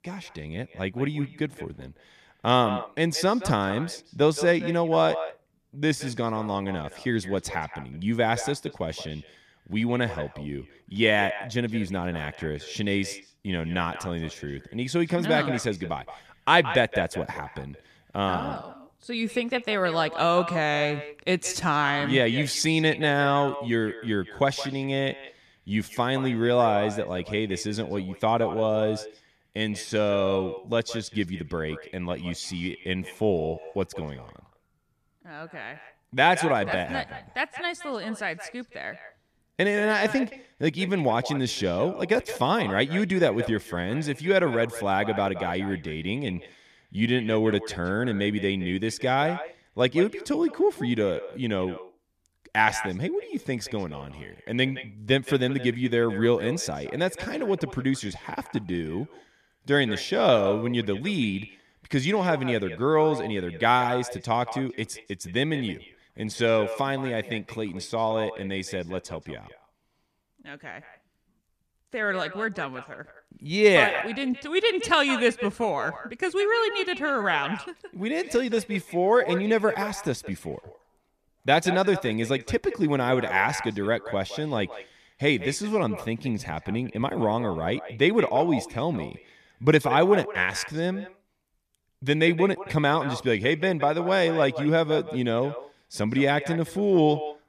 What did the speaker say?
gosh, dang it! Like, what are you good for then?" Um, and sometimes they'll say, "You know what? This has gone on long enough. Here's what's happening. You've asked us the question. We want to help you. Yeah, Genevieve's not an actress. Sinead's, you know, not telling the truth." And he, so he comes oh. back and he says goodbye. I bet that's what happened. Um, oh, so you think that they were like, oh, "Okay, it's time." Yeah, you've seen it now. You're you're questioning it. You finally realize that, like, hey, this isn't what you thought it was. And so let's just give you the break and let you see in full what's going on. Okay. That's what I that's bet ni- happened. That's a nice little inside scoop there. And, and I think, like, even watching the show, like, that's fine, right? You would do that with your friends. If you had a red flag about a guy you were dating and you didn't know where to turn and maybe they knew this guy, like, it would be totally cool for you to, you know, Ask them, hey, what do you think's going on here? And then, then, for them to give you their real insight, and that's kind of what the producers have to do during the show when you're the lead because you don't have any other girls, any other guys to talk to. It's it's them and you. And so, finally, I think Clayton saw it and they said, "Let's help you out." Okay. They were like, "We're done with her." Yeah. But we didn't we didn't tell you this before because we really needed her around. we didn't tell you this before, and you never asked us before. That's another thing. Is like typically when I would ask a direct question, like, "Hey, this is what I'm thinking is happening. Am I wrong or right?" They would always tell me. But if I wouldn't ask them, then they wouldn't come out and just be like, "Hey, Ben. By the way, like you have a you know somebody acting a fool."